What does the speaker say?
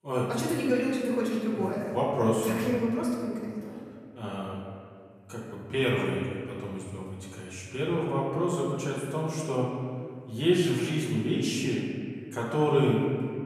Ой. а что ты не говорил, что ты хочешь другое? Вопрос. Так ему вопрос такой никто не задавал. А, как бы первый, потом из него вытекающий первый вопрос заключается в том, что есть же в жизни вещи, которые